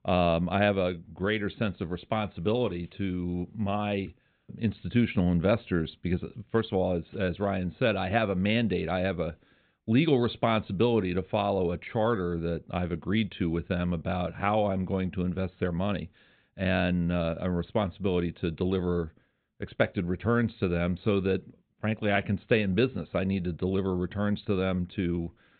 Um, I have a greater sense of responsibility to my institutional investors because, first of all, as, as Ryan said, I have a mandate, I have a legal responsibility to follow a charter that I've agreed to with them about how I'm going to invest their money and uh, a responsibility to deliver. Expected returns to them so that, frankly, I can stay in business. I need to deliver returns to them to